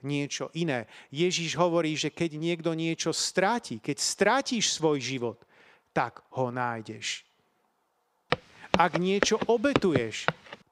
niečo iné. Ježíš hovorí, že keď niekto niečo stráti, keď strátiš svoj život, tak ho nájdeš. Ak niečo obetuješ,